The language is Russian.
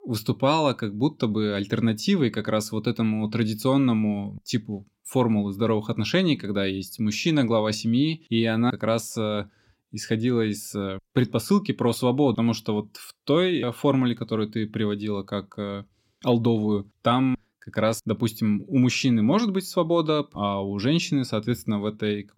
выступала как будто бы альтернативой как раз вот этому традиционному типу формулы здоровых отношений, когда есть мужчина, глава семьи, и она как раз исходила из предпосылки про свободу, потому что вот в той формуле, которую ты приводила, как Алдовую, там... Как раз, допустим, у мужчины может быть свобода, а у женщины, соответственно, в этой